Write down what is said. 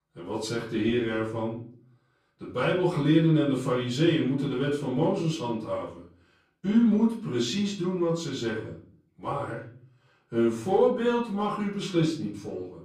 En wat zegt de Heer ervan? De Bijbelgeleerden en de Fariseeën moeten de wet van Mozes handhaven. U moet precies doen wat ze zeggen. Maar hun voorbeeld mag u beslist niet volgen.